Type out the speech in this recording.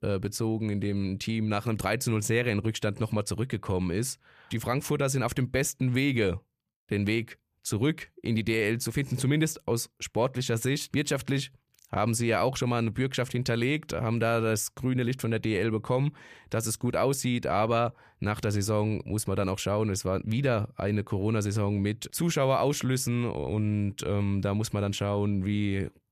bezogen in dem ein Team nach einem 3 zu 0 Serienrückstand nochmal zurückgekommen ist. Die Frankfurter sind auf dem besten Wege, den Weg zurück in die DL zu finden, zumindest aus sportlicher Sicht. Wirtschaftlich haben sie ja auch schon mal eine Bürgschaft hinterlegt, haben da das grüne Licht von der DL bekommen, dass es gut aussieht, aber nach der Saison muss man dann auch schauen, es war wieder eine Corona Saison mit Zuschauerausschlüssen und ähm, da muss man dann schauen, wie